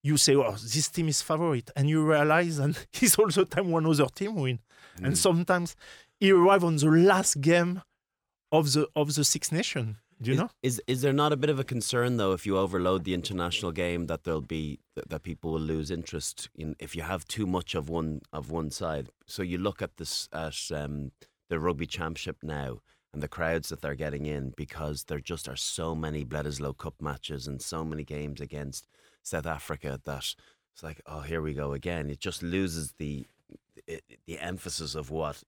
you say, Oh, this team is favorite. And you realize and it's all the time one other team win. Mm. And sometimes he arrive on the last game of the of the Six Nations. Do you know? Is, is is there not a bit of a concern though if you overload the international game that there'll be that people will lose interest in if you have too much of one of one side? So you look at this at um, the rugby championship now and the crowds that they're getting in because there just are so many Bledisloe Cup matches and so many games against South Africa that it's like oh here we go again. It just loses the. The, the emphasis of what